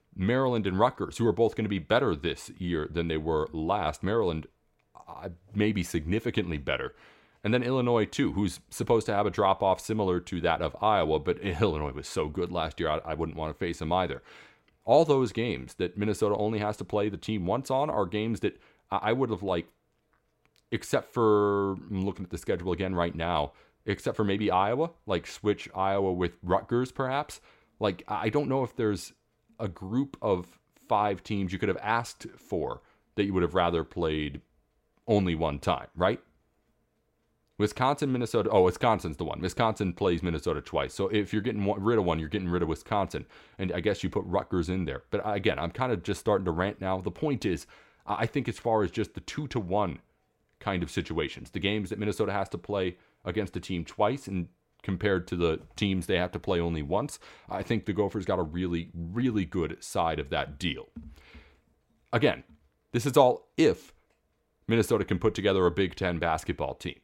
Maryland and Rutgers, who are both going to be better this year than they were last. Maryland, uh, maybe significantly better. And then Illinois too, who's supposed to have a drop off similar to that of Iowa, but Illinois was so good last year I, I wouldn't want to face them either. All those games that Minnesota only has to play the team once on are games that I would have liked, except for I'm looking at the schedule again right now, except for maybe Iowa, like switch Iowa with Rutgers, perhaps. Like I don't know if there's a group of five teams you could have asked for that you would have rather played only one time, right? Wisconsin, Minnesota. Oh, Wisconsin's the one. Wisconsin plays Minnesota twice. So if you're getting rid of one, you're getting rid of Wisconsin. And I guess you put Rutgers in there. But again, I'm kind of just starting to rant now. The point is, I think as far as just the two to one kind of situations, the games that Minnesota has to play against a team twice and compared to the teams they have to play only once, I think the Gophers got a really, really good side of that deal. Again, this is all if Minnesota can put together a Big Ten basketball team.